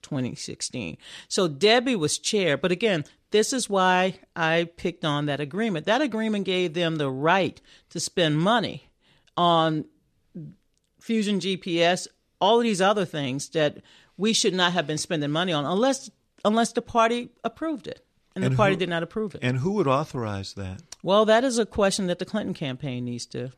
So Debbie was chair. But again, this is why I picked on that agreement. That agreement gave them the right to spend money on fusion gps all of these other things that we should not have been spending money on unless, unless the party approved it and, and the party who, did not approve it and who would authorize that well that is a question that the clinton campaign needs to